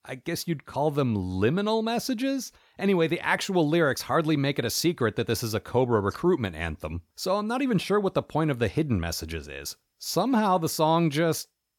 I guess you'd call them liminal messages? Anyway, the actual lyrics hardly make it a secret that this is a Cobra recruitment anthem, so I'm not even sure what the point of the hidden messages is. Somehow the song just